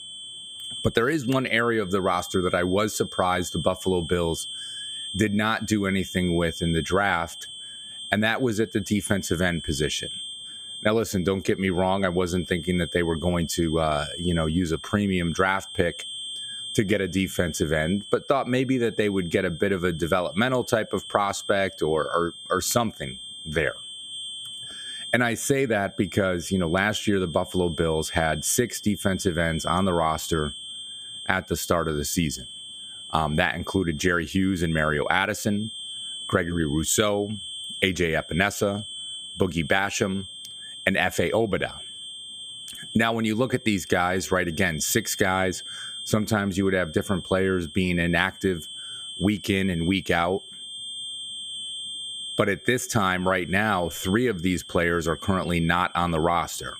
But there is one area of the roster that I was surprised the Buffalo Bills did not do anything with in the draft, and that was at the defensive end position. Now, listen, don't get me wrong; I wasn't thinking that they were going to, uh, you know, use a premium draft pick. To get a defensive end, but thought maybe that they would get a bit of a developmental type of prospect or, or, or something there. And I say that because, you know, last year the Buffalo Bills had six defensive ends on the roster at the start of the season. Um, that included Jerry Hughes and Mario Addison, Gregory Rousseau, AJ Epinesa, Boogie Basham, and F.A. Obada. Now, when you look at these guys, right, again, six guys sometimes you would have different players being inactive week in and week out but at this time right now three of these players are currently not on the roster